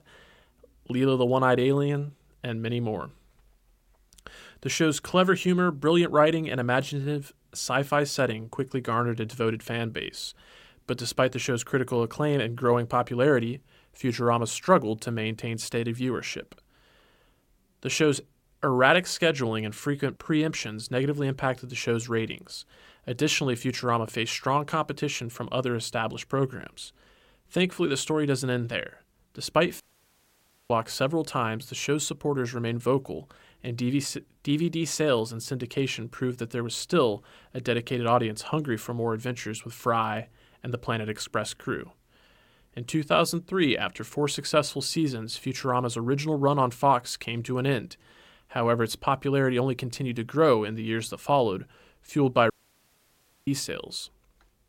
Leela the one-eyed alien, and many more. The show's clever humor, brilliant writing, and imaginative sci-fi setting quickly garnered a devoted fan base. But despite the show’s critical acclaim and growing popularity, Futurama struggled to maintain state of viewership. The show's erratic scheduling and frequent preemptions negatively impacted the show's ratings. Additionally, Futurama faced strong competition from other established programs. Thankfully, the story doesn’t end there. Despite block several times, the show's supporters remained vocal, and DVD sales and syndication proved that there was still a dedicated audience hungry for more adventures with Fry and the Planet Express crew. In 2003, after four successful seasons, Futurama's original run on Fox came to an end. However, its popularity only continued to grow in the years that followed, fueled by sales